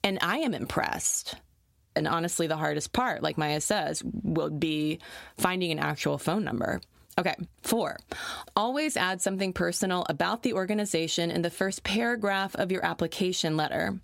and I am impressed. And honestly, the hardest part, like Maya says, would be finding an actual phone number. Okay, four. Always add something personal about the organization in the first paragraph of your application letter.